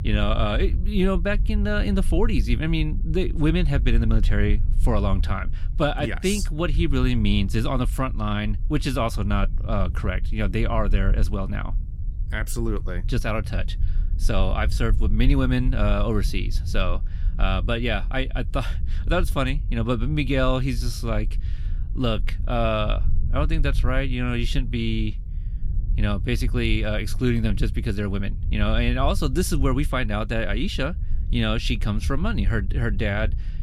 You know, uh, you know, back in the, in the 40s, even. I mean, the women have been in the military for a long time. But I yes. think what he really means is on the front line, which is also not uh, correct. You know, they are there as well now. Absolutely. Just out of touch. So I've served with many women uh, overseas. So, uh, but yeah, I, I thought, I thought it's funny. You know, but Miguel, he's just like, look, uh, I don't think that's right. You know, you shouldn't be. You know, basically uh, excluding them just because they're women. You know, and also this is where we find out that Aisha, you know, she comes from money. Her her dad.